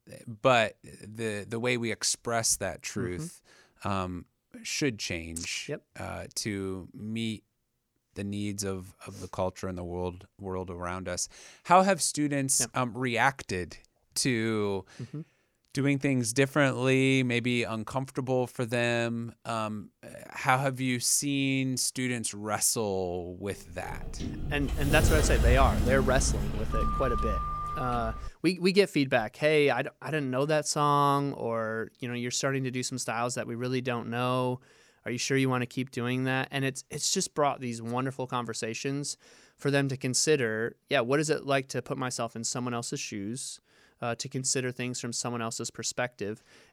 but the the way we express that truth, mm-hmm. um. Should change yep. uh, to meet the needs of, of the culture and the world world around us. How have students yeah. um, reacted to mm-hmm. doing things differently? Maybe uncomfortable for them. Um, how have you seen students wrestle with that? And and that's what I'd say. They are they're wrestling with it quite a bit. Uh, we we get feedback. Hey, I, d- I didn't know that song, or you know, you're starting to do some styles that we really don't know. Are you sure you want to keep doing that? And it's it's just brought these wonderful conversations for them to consider. Yeah, what is it like to put myself in someone else's shoes? Uh, to consider things from someone else's perspective,